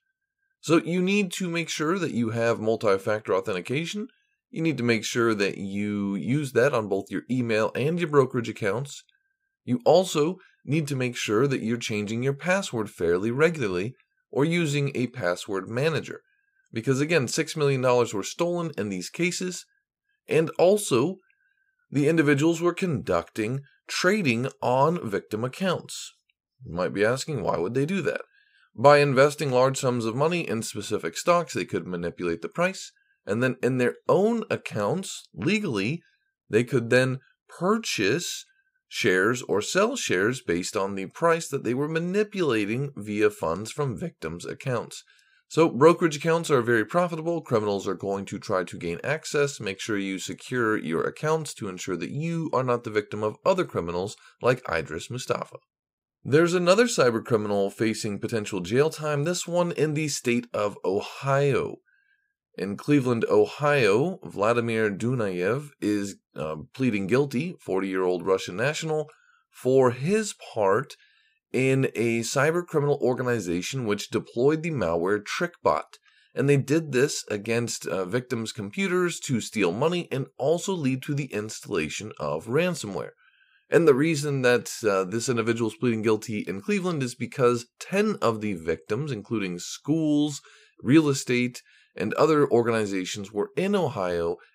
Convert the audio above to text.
So, you need to make sure that you have multi factor authentication. You need to make sure that you use that on both your email and your brokerage accounts. You also need to make sure that you're changing your password fairly regularly or using a password manager. Because, again, $6 million were stolen in these cases. And also, the individuals were conducting trading on victim accounts you might be asking why would they do that by investing large sums of money in specific stocks they could manipulate the price and then in their own accounts legally they could then purchase shares or sell shares based on the price that they were manipulating via funds from victims accounts so brokerage accounts are very profitable criminals are going to try to gain access make sure you secure your accounts to ensure that you are not the victim of other criminals like Idris Mustafa There's another cyber criminal facing potential jail time this one in the state of Ohio in Cleveland Ohio Vladimir Dunaev is uh, pleading guilty 40-year-old Russian national for his part in a cyber criminal organization which deployed the malware Trickbot. And they did this against uh, victims' computers to steal money and also lead to the installation of ransomware. And the reason that uh, this individual is pleading guilty in Cleveland is because 10 of the victims, including schools, real estate, and other organizations, were in Ohio,